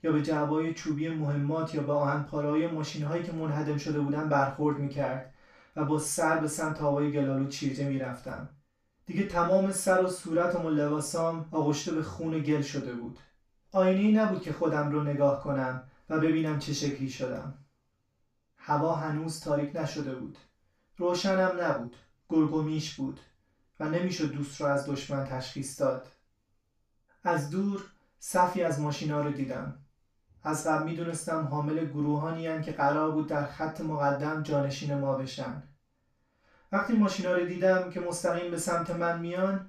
یا به جعبه چوبی مهمات یا به آهن پاره های ماشین هایی که منهدم شده بودن برخورد میکرد و با سر به سمت آبای گلالو چیرجه میرفتم. دیگه تمام سر و صورتم و لباسام آغشته به خون و گل شده بود. آینه ای نبود که خودم رو نگاه کنم و ببینم چه شکلی شدم. هوا هنوز تاریک نشده بود. روشنم نبود. گرگومیش بود. نمیشد دوست رو از دشمن تشخیص داد. از دور صفی از ماشینا رو دیدم. از قبل میدونستم حامل گروهانی که قرار بود در خط مقدم جانشین ما بشن. وقتی ماشینا رو دیدم که مستقیم به سمت من میان،